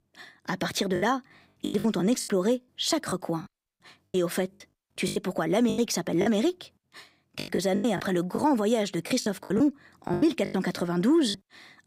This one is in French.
À partir de là, ils vont en explorer chaque recoin. Et au fait, tu sais pourquoi l'Amérique s'appelle l'Amérique? Quelques années après le grand voyage de Christophe Colomb, en